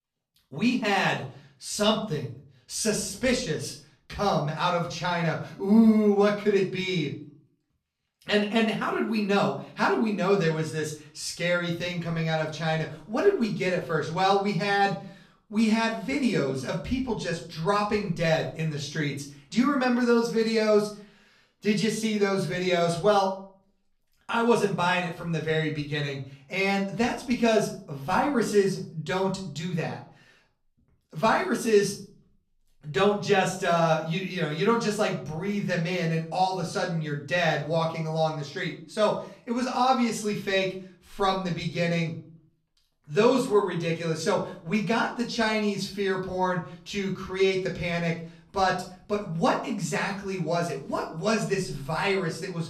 we had something suspicious come out of China. Ooh, what could it be? And, and how did we know how did we know there was this scary thing coming out of china what did we get at first well we had we had videos of people just dropping dead in the streets do you remember those videos did you see those videos well i wasn't buying it from the very beginning and that's because viruses don't do that viruses don't just uh you you know you don't just like breathe them in and all of a sudden you're dead walking along the street. So, it was obviously fake from the beginning. Those were ridiculous. So, we got the Chinese fear porn to create the panic, but but what exactly was it? What was this virus that was